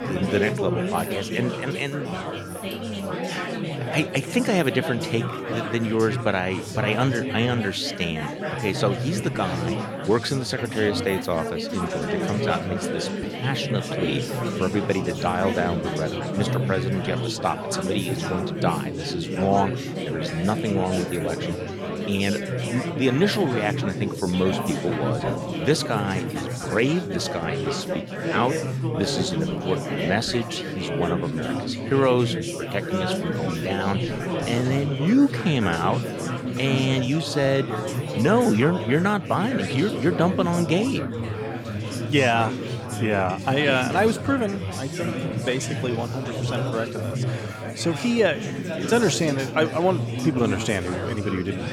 the the next level podcast, and and and. Uh, i think i have a different take than yours but i but i under i understand it okay so he's the guy works in the secretary of state's office in georgia comes out and makes this passionate plea for everybody to dial down the rhetoric mr president you have to stop it somebody is going to die this is wrong there is nothing wrong with the election and the initial reaction i think for most people was this guy is brave. This guy is speaking out. This is an important message. He's one of America's heroes who's protecting us from going down. And then you came out and you said, no, you're, you're not buying these. You're, you're dumping on Gabe. Yeah. Yeah. I, uh, and I was proven, I think basically 100% correct in this. So he, uh, it's understandable. I, I want people to understand who anybody who didn't